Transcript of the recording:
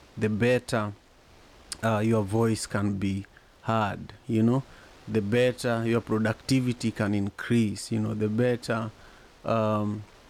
the better uh, your voice can be heard, you know, the better your productivity can increase, you know, the better um,